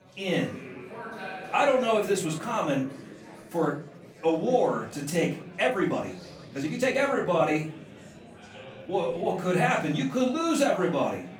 in. I don't know if this was common for a war to take everybody. Because if you take everybody, what, what could happen? You could lose everybody.